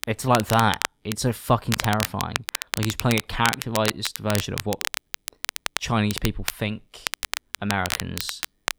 it's like that. It's so fucking terrifying. Like he's playing a characterised version of what Chinese people think Americans